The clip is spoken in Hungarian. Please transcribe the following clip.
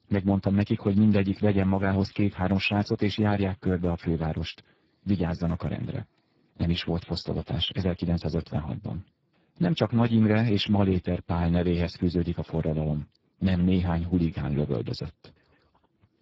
Megmondtam nekik, hogy mindegyik vegyen magához két-három srácot és járják körbe a fővárost. Vigyázzanak a rendre. Nem is volt fosztogatás 1956-ban. Nem csak Nagy Imre és Maléter Pál nevéhez fűződik a forradalom. Nem néhány huligán lövöldözött.